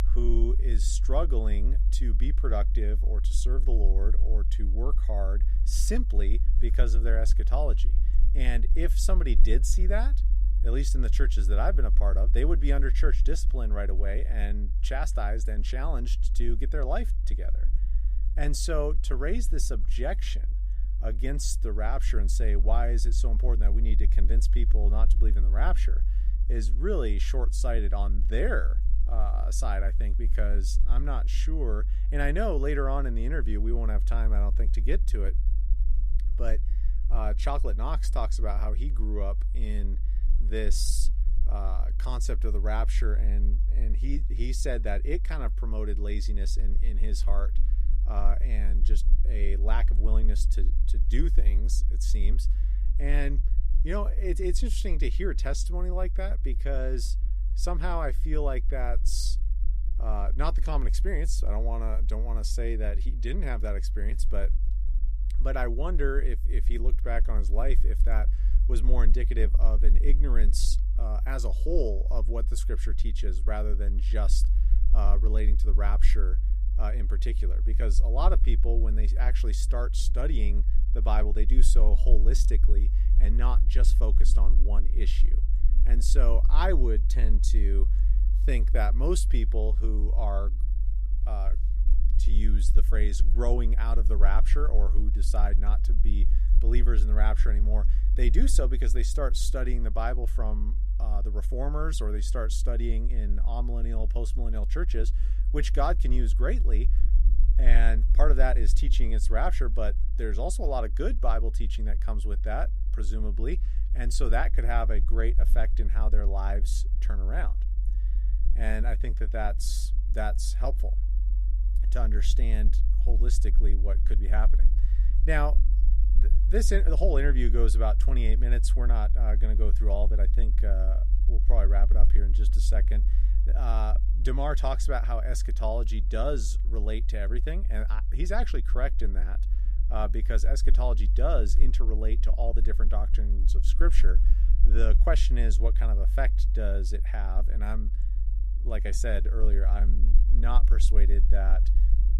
who is struggling to be productive or to serve the Lord or to work hard simply because of their eschatology. And if somebody did see that, at least in the churches that I've been a part of, they would be under church discipline right away and chastised and challenged to get their life together. And so to raise this objection against the rapture and say, why is it so important that we need to convince people not to believe in the rapture, is really short-sighted on their Aside, uh, I think because I'm not sure, and I know later on in the interview we won't have time. I don't think to get to it. But uh, Chocolate Knox talks about how he grew up in this uh, concept of the rapture, and and he he said that it kind of promoted laziness in, in his heart uh, and just a lack of willingness to to do things. It seems, and you know, it's it's interesting to hear a testimony like that because. Somehow, I feel like that's uh, not the common experience. I don't want don't to say that he didn't have that experience, but, but I wonder if, if he looked back on his life if that was more indicative of an ignorance uh, as a whole of what the scripture teaches rather than just uh, relating to the rapture uh, in particular. Because a lot of people, when they actually start studying the Bible, they do so holistically and not just focused on one issue and so i would tend to think that most people who are uh, to use the phrase growing out of the rapture or who decide not to be believers in the rapture anymore they do so because they start studying the bible from uh, the reformers or they start studying in all-millennial post-millennial churches which god can use greatly and part of that is teaching its rapture but there's also a lot of good bible teaching that comes with that Presumably. And so that could have a great effect in how their lives turn around. And I think that that's, that's helpful to understand holistically what could be happening. Now, this the whole interview goes about 28 minutes. We're not uh, going to go through all of it. I think uh, we'll probably wrap it up here in just a second. Uh, Demar talks about how eschatology does relate to everything. And I, he's actually correct in that. Uh, because eschatology does interrelate to all the different doctrines of scripture. The question is, what kind of effect does it have? And I'm, like I said earlier, I'm not persuaded that